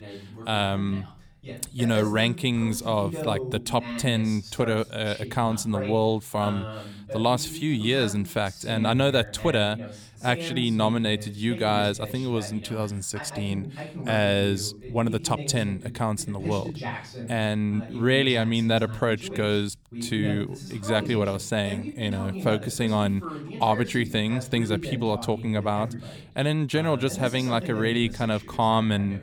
um, you know, rankings of like the top ten Twitter uh, accounts in the world from the last few years, in fact. And I know that Twitter actually nominated you guys, I think it was in two thousand sixteen as one of the top ten accounts in the world. And really, I mean, that approach goes to exactly what I was saying, you know, focusing on arbitrary things, things that people are talking about. And in general, just having like a really kind of calm and,